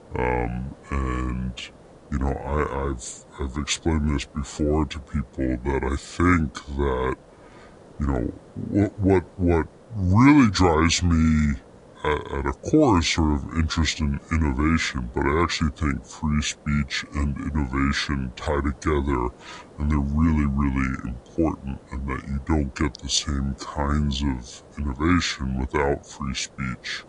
Um, and, you know, I, I've I've explained this before to people that I think that, you know, what what, what really drives me. At a core is sort of interest in innovation, but I actually think free speech and innovation tie together and they're really, really important, and that you don't get the same kinds of innovation without free speech